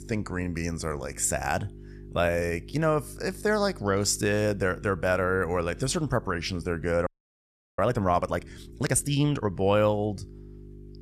think green beans are like sad. Like, you know, if if they're like roasted, they're they're better. Or like, there's certain preparations they're good. Or I like them raw, but like like a steamed or boiled.